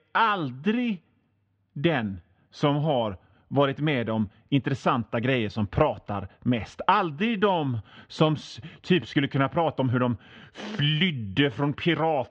aldrig den som har varit med om intressanta grejer som pratar mest. Aldrig de som s- typ skulle kunna prata om hur de flydde från